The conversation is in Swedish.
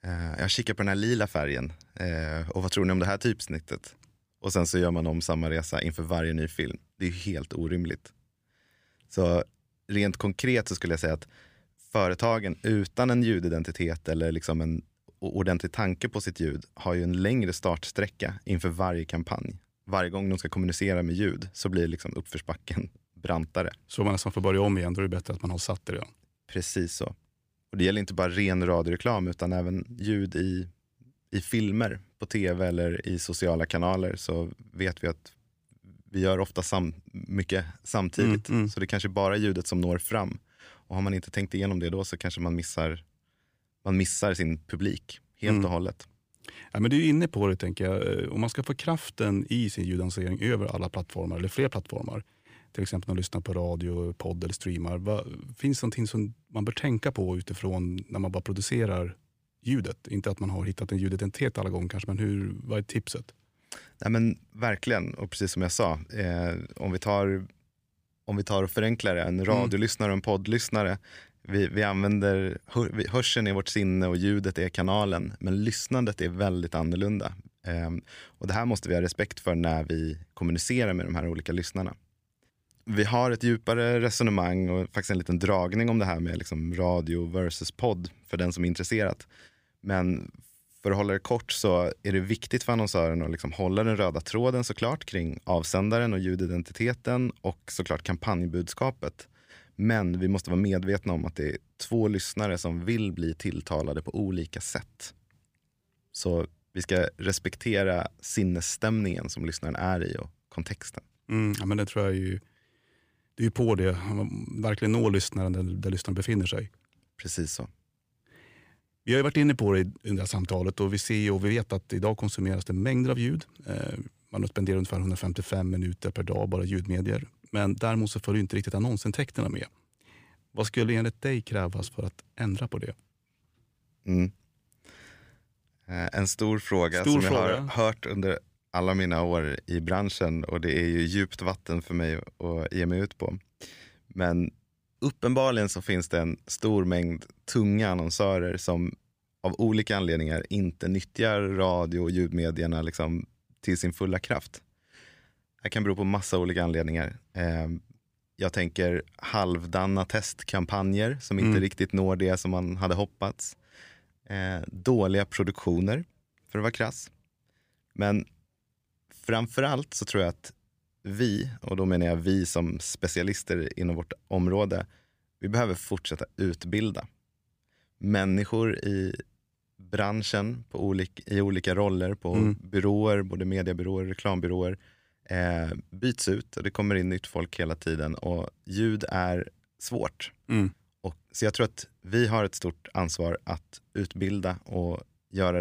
Jag kikar på den här lila färgen och vad tror ni om det här typsnittet? Och sen så gör man om samma resa inför varje ny film. Det är ju helt orimligt. Så rent konkret så skulle jag säga att företagen utan en ljudidentitet eller liksom en ordentlig tanke på sitt ljud har ju en längre startsträcka inför varje kampanj varje gång de ska kommunicera med ljud, så blir liksom uppförsbacken brantare. Så om man får börja om igen, då är det bättre att man har satt det redan. Precis så. Och det gäller inte bara ren radioreklam, utan även ljud i, i filmer, på tv eller i sociala kanaler, så vet vi att vi gör ofta sam, mycket samtidigt. Mm, mm. Så det är kanske bara är ljudet som når fram. Och har man inte tänkt igenom det då, så kanske man missar, man missar sin publik helt mm. och hållet. Ja, du är inne på det, tänker jag. om man ska få kraften i sin ljudhantering över alla plattformar, eller fler plattformar, till exempel när man lyssnar på radio, podd eller streamar. Vad, finns det någonting som man bör tänka på utifrån när man bara producerar ljudet? Inte att man har hittat en ljudidentitet alla gånger kanske, men hur, vad är tipset? Nej, men verkligen, och precis som jag sa, eh, om, vi tar, om vi tar och förenklar det, en radiolyssnare mm. och en poddlyssnare, vi, vi använder, hör, Hörseln är vårt sinne och ljudet är kanalen, men lyssnandet är väldigt annorlunda. Ehm, och det här måste vi ha respekt för när vi kommunicerar med de här olika lyssnarna. Vi har ett djupare resonemang och faktiskt en liten dragning om det här med liksom radio versus podd för den som är intresserad. Men för att hålla det kort så är det viktigt för annonsören att liksom hålla den röda tråden såklart kring avsändaren och ljudidentiteten och såklart kampanjbudskapet. Men vi måste vara medvetna om att det är två lyssnare som vill bli tilltalade på olika sätt. Så vi ska respektera sinnesstämningen som lyssnaren är i och kontexten. Mm, ja, men det tror jag är, ju, det är på det. Man verkligen nå lyssnaren där, där lyssnaren befinner sig. Precis så. Vi har ju varit inne på det i det här samtalet och vi ser och vi vet att idag konsumeras det mängder av ljud. Man har ungefär 155 minuter per dag bara ljudmedier men däremot så får du inte riktigt annonsintäkterna med. Vad skulle enligt dig krävas för att ändra på det? Mm. En stor fråga stor som fråga. jag har hört under alla mina år i branschen och det är ju djupt vatten för mig att ge mig ut på. Men uppenbarligen så finns det en stor mängd tunga annonsörer som av olika anledningar inte nyttjar radio och ljudmedierna liksom till sin fulla kraft. Jag kan bero på massa olika anledningar. Eh, jag tänker halvdanna testkampanjer som mm. inte riktigt når det som man hade hoppats. Eh, dåliga produktioner, för att vara krass. Men framför allt så tror jag att vi, och då menar jag vi som specialister inom vårt område, vi behöver fortsätta utbilda. Människor i branschen, på olik, i olika roller på mm. byråer, både och reklambyråer, Eh, byts ut det kommer in nytt folk hela tiden. Och ljud är svårt. Mm. Och, så jag tror att vi har ett stort ansvar att utbilda och göra